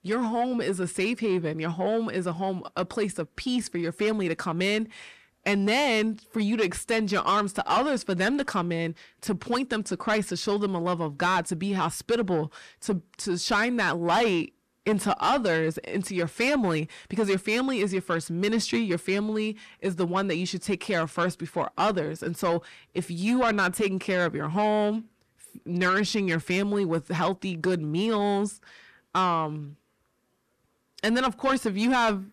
your home is a safe haven. Your home is a home, a place of peace for your family to come in, and then for you to extend your arms to others, for them to come in, to point them to Christ, to show them a the love of God, to be hospitable, to to shine that light into others, into your family, because your family is your first ministry. Your family is the one that you should take care of first before others. And so if you are not taking care of your home, Nourishing your family with healthy, good meals, um, and then of course, if you have,